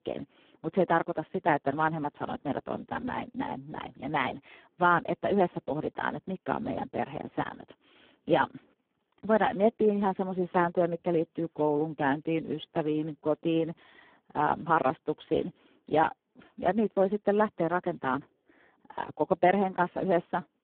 Mutta se ei tarkoita sitä, että vanhemmat sanoo, että meillä toimitaan näin, näin, näin ja näin, vaan että yhdessä pohditaan, että mitkä on meidän perheen säännöt. Ja voidaan miettiä ihan semmoisia sääntöjä, mikä liittyy koulun käyntiin, ystäviin, kotiin, äh, harrastuksiin. Ja, ja, niitä voi sitten lähteä rakentamaan äh, koko perheen kanssa yhdessä